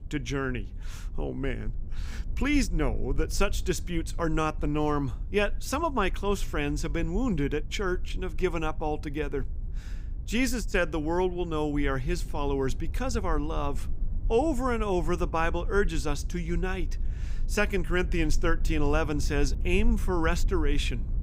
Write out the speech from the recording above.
to journey. Oh man, please know that such disputes are not the norm. Yet some of my close friends have been wounded at church and have given up altogether. Jesus said the world will know we are his followers because of our love. Over and over the Bible urges us to unite. 2 Corinthians 13:11 says, "Aim for restoration,